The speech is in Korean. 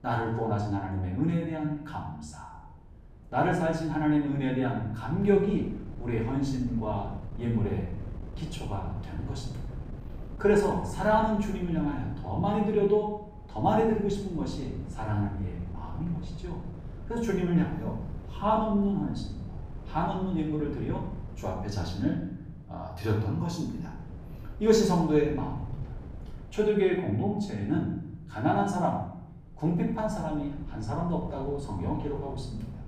나를 구원하신 하나님의 은혜에 대한 감사, 나를 살신 하나님의 은혜에 대한 감격이 우리의 헌신과 예물의 기초가 되는 것입니다. 그래서 사랑하는 주님을 향하여 더 많이 드려도 더 많이 드리고 싶은 것이 사랑하는 이의 예 마음인 것이죠. 그래서 주님을 향하여 한 없는 헌신과 한 없는 예물을 드려 주 앞에 자신을 드렸던 것입니다. 이것이 성도의 마음입니다. 초대교회 공동체에는 가난한 사람, 궁핍한 사람이 한 사람도 없다고 성경은 기록하고 있습니다.